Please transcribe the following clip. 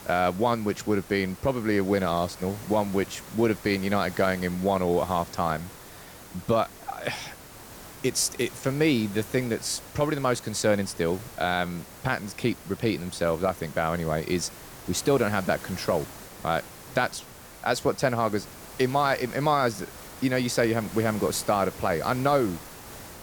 one which would have been probably a win at Arsenal. One which would have been United going in one or half time, but. Uh, it's it, for me the thing that's probably the most concerning. Still, um, patterns keep repeating themselves. I think, bow anyway, is we still don't have that control. Right, that's that's what Ten Hag is in my in, in my eyes. You know, you say you haven't we haven't got a star to play. I know